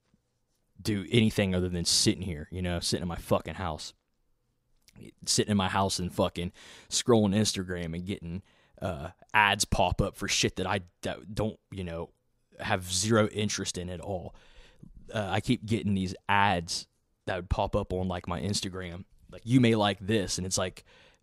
do anything other than sitting here, you know, sitting in my fucking house. Sitting in my house and fucking scrolling Instagram and getting uh, ads pop up for shit that I that don't, you know, have zero interest in at all. Uh, I keep getting these ads that would pop up on like my Instagram, like you may like this. And it's like